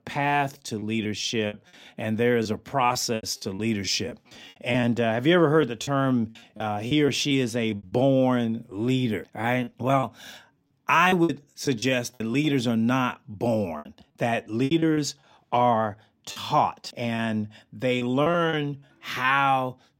path to leadership, and there is a process to leadership. And uh, have you ever heard the term uh, he or she is a born leader, right? Well, I would suggest that leaders are not born, that leaders are taught and they learn how